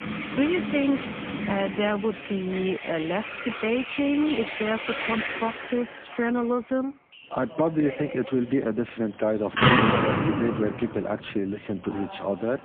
do you think uh, there would be uh, less debating if there's a constructive journalism i probably think it will be a different kind of debate where debate where people actually listen to each other